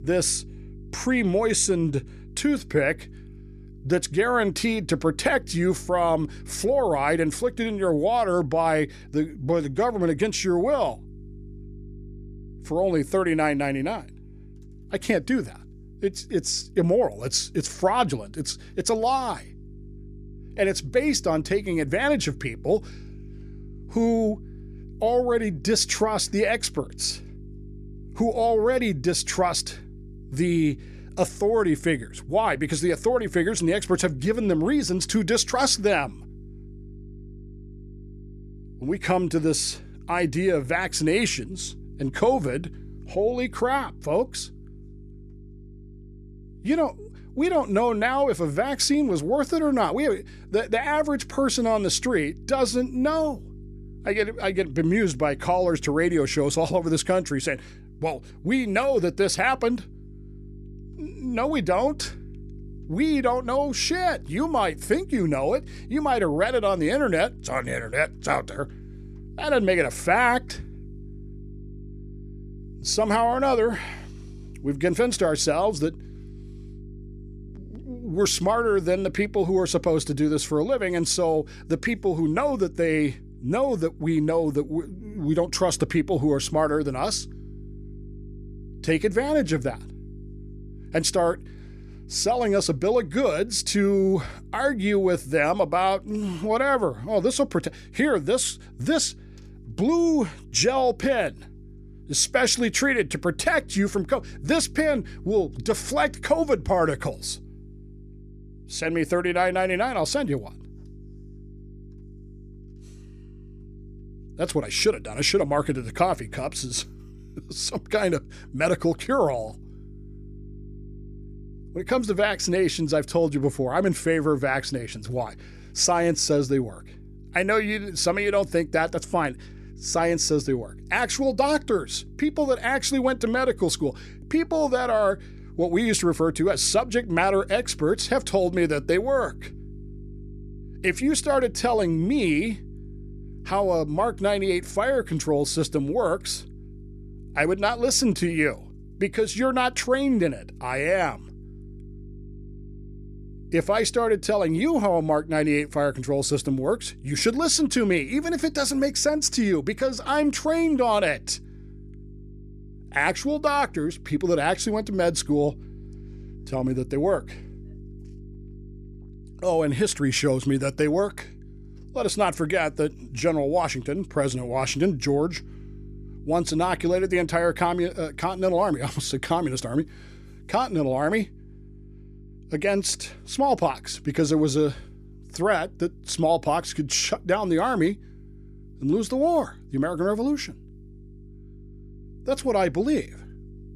this pre-moistened toothpick that's guaranteed to protect you from fluoride inflicted in your water by the by the government against your will for only $39.99. I can't do that. It's it's immoral. It's it's fraudulent. It's it's a lie. And it's based on taking advantage of people who already distrust the experts who already distrust the authority figures why because the authority figures and the experts have given them reasons to distrust them when we come to this idea of vaccinations and covid holy crap folks you know we don't know now if a vaccine was worth it or not we the, the average person on the street doesn't know I get I get bemused by callers to radio shows all over this country saying, "Well, we know that this happened." No, we don't. We don't know shit. You might think you know it. You might have read it on the internet. It's on the internet. It's out there. That doesn't make it a fact. Somehow or another, we've convinced ourselves that we're smarter than the people who are supposed to do this for a living. And so, the people who know that they know that we know that we don't trust the people who are smarter than us take advantage of that and start selling us a bill of goods to argue with them about whatever oh this will protect here this this blue gel pen is specially treated to protect you from covid this pen will deflect covid particles send me 39.99 i'll send you one That's what I should have done. I should have marketed the coffee cups as some kind of medical cure-all. When it comes to vaccinations, I've told you before I'm in favor of vaccinations. Why? Science says they work. I know you. Some of you don't think that. That's fine. Science says they work. Actual doctors, people that actually went to medical school, people that are what we used to refer to as subject matter experts, have told me that they work. If you started telling me. How a Mark 98 fire control system works, I would not listen to you because you're not trained in it. I am. If I started telling you how a Mark 98 fire control system works, you should listen to me, even if it doesn't make sense to you because I'm trained on it. Actual doctors, people that actually went to med school, tell me that they work. Oh, and history shows me that they work. Let us not forget that General Washington, President Washington, George, once inoculated the entire communi- uh, Continental Army, I almost say communist army, Continental Army, against smallpox because there was a threat that smallpox could shut down the army and lose the war, the American Revolution. That's what I believe.